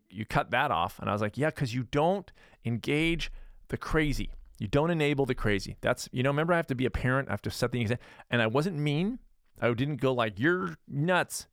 you cut that off and i was like yeah cuz you don't engage the crazy you don't enable the crazy that's you know remember i have to be a parent i have to set the exact- and i wasn't mean i didn't go like you're nuts